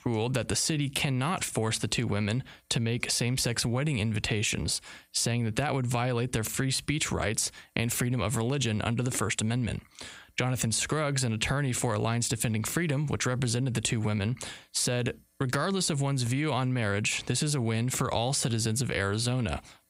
ruled that the city cannot force the two women to make same sex wedding invitations, saying that that would violate their free speech rights and freedom of religion under the First Amendment. Jonathan Scruggs, an attorney for Alliance Defending Freedom, which represented the two women, said Regardless of one's view on marriage, this is a win for all citizens of Arizona.